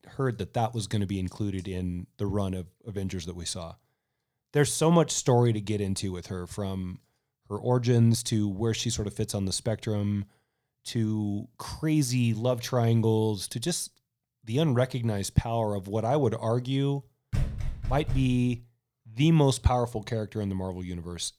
heard that that was going to be included in the run of Avengers that we saw. There's so much story to get into with her from her origins to where she sort of fits on the spectrum to crazy love triangles to just the unrecognized power of what I would argue might be the most powerful character in the Marvel Universe